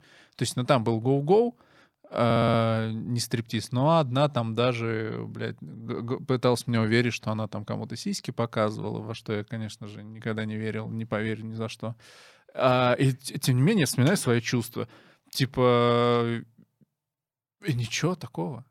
То есть, ну там был Go-Go. Uh, не стриптиз, но одна там даже, блядь, пыталась мне уверить, что она там кому-то сиськи показывала, во что я, конечно же, никогда не верил, не поверю ни за что. Uh, и, и тем не менее, я вспоминаю свои чувства. Типа, и ничего такого.